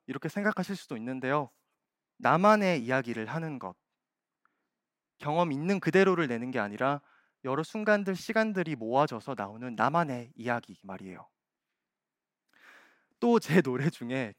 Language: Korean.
이렇게 생각하실 수도 있는데요, 나만의 이야기를 하는 것, 경험 있는 그대로를 내는 게 아니라. 여러 순간들, 시간들이 모아져서 나오는 나만의 이야기 말이에요. 또제 노래 중에